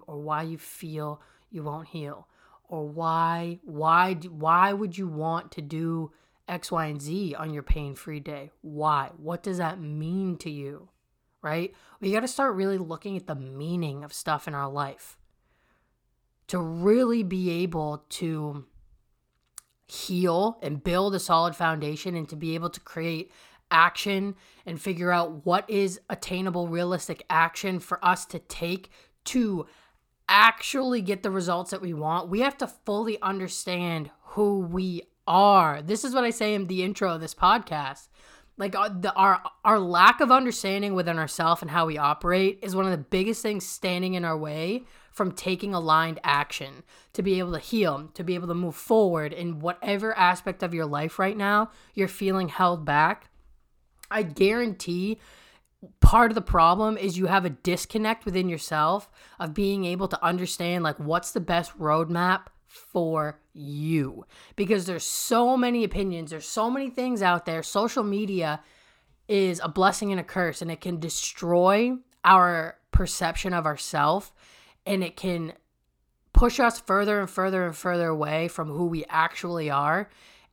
or why you feel you won't heal, or why, why, do, why would you want to do X, Y, and Z on your pain-free day? Why? What does that mean to you? Right? We well, got to start really looking at the meaning of stuff in our life to really be able to heal and build a solid foundation, and to be able to create action and figure out what is attainable, realistic action for us to take to. Actually, get the results that we want. We have to fully understand who we are. This is what I say in the intro of this podcast. Like our our lack of understanding within ourselves and how we operate is one of the biggest things standing in our way from taking aligned action to be able to heal, to be able to move forward in whatever aspect of your life right now you're feeling held back. I guarantee part of the problem is you have a disconnect within yourself of being able to understand like what's the best roadmap for you because there's so many opinions there's so many things out there social media is a blessing and a curse and it can destroy our perception of ourself and it can push us further and further and further away from who we actually are